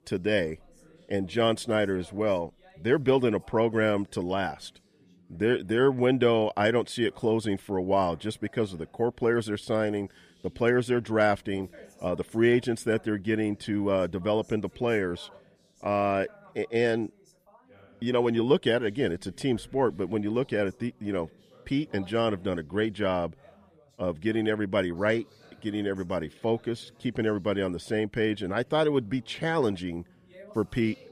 today and john snyder as well. they're building a program to last. their, their window, i don't see it closing for a while just because of the core players they're signing, the players they're drafting, uh, the free agents that they're getting to uh, develop into players. Uh, and, you know, when you look at it, again, it's a team sport, but when you look at it, the, you know, Pete and John have done a great job of getting everybody right, getting everybody focused, keeping everybody on the same page. And I thought it would be challenging for Pete